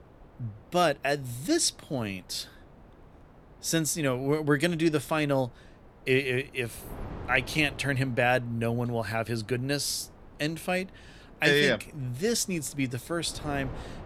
But at this point, since, you know, we're, we're going to do the final, if I can't turn him bad, no one will have his goodness end fight. I think this needs to be the first time